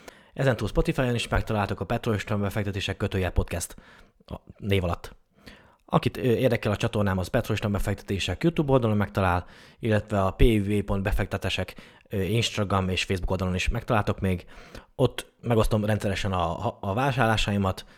Ezen túl spotify is megtaláltok a Petro István befektetések kötője podcast a név alatt. Akit érdekel a csatornám az Petrustan befektetések Youtube oldalon megtalál, illetve a pvv.befektetesek Instagram és Facebook oldalon is megtaláltok még. Ott megosztom rendszeresen a, a vásárlásaimat,